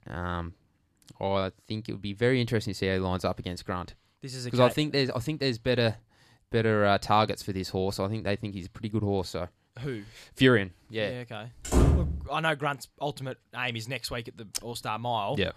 Um, I think it would be very interesting to see how he lines up against Grant. This is because I think there's I think there's better better uh, targets for this horse. I think they think he's a pretty good horse. So. Who? Furian. Yeah. yeah. Okay. Look, I know Grant's ultimate aim is next week at the All Star Mile.